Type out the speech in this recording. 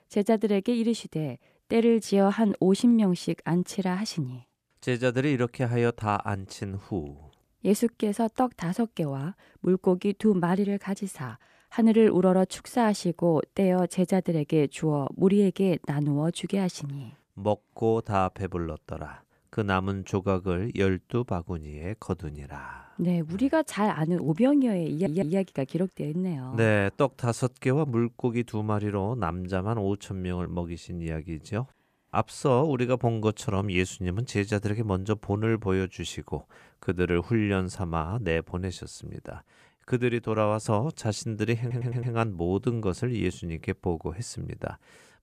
제자들에게 이르시되 때를 지어 한 오십 명씩 안치라 하시니 제자들이 이렇게 하여 다 안친 후. 예수께서 떡 다섯 개와 물고기 두 마리를 가지사 하늘을 우러러 축사하시고 떼어 제자들에게 주어 우리에게 나누어 주게 하시니 먹고 다 배불렀더라 그 남은 조각을 열두 바구니에 거두니라 네 우리가 잘 아는 오병여의 이야기가 기록되어 있네요 네떡 다섯 개와 물고기 두 마리로 남자만 오천명을 먹이신 이야기죠 앞서 우리가 본 것처럼 예수님은 제자들에게 먼저 본을 보여주시고 그들을 훈련 삼아 내보내셨습니다. 그들이 돌아와서 자신들이 행한 모든 것을 예수님께 보고했습니다.